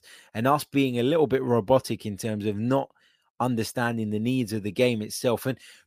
and us being a little bit robotic in terms of not understanding the needs of the game itself. And